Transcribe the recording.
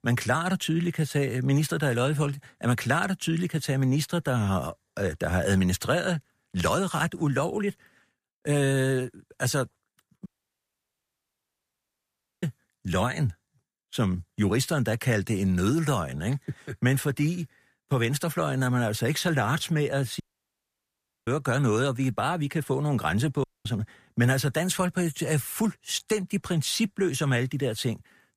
man klart og tydeligt kan tage minister, der er løjet i Folketinget, at man klart og tydeligt kan tage minister, der har, der har administreret løjet ret ulovligt. Øh, altså, lille løgn, som juristerne der kaldte en nødløgn, ikke? men fordi på venstrefløjen er man altså ikke så med at sige, øvrigt gør noget, og vi bare vi kan få nogle grænsebommer, sådan. Men altså, Dansk Folkeparti er fuldstændig principløs om alle de der ting.